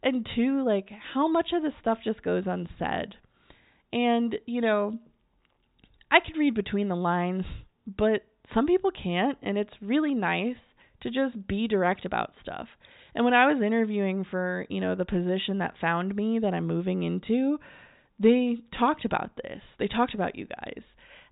and two, like how much of this stuff just goes unsaid, and you know. I could read between the lines, but some people can't, and it's really nice to just be direct about stuff. And when I was interviewing for, you know, the position that found me that I'm moving into, they talked about this. They talked about you guys.